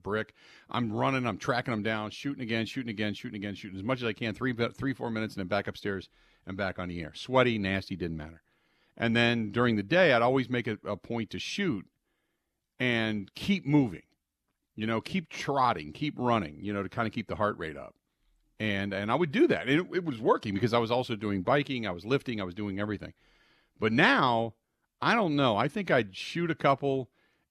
brick, I'm running, I'm tracking them down, shooting again, shooting again, shooting again, shooting as much as I can, three, three, four minutes, and then back upstairs and back on the air. Sweaty, nasty, didn't matter. And then during the day, I'd always make a, a point to shoot and keep moving, you know, keep trotting, keep running, you know, to kind of keep the heart rate up. And, and I would do that. It, it was working because I was also doing biking. I was lifting. I was doing everything. But now I don't know. I think I'd shoot a couple,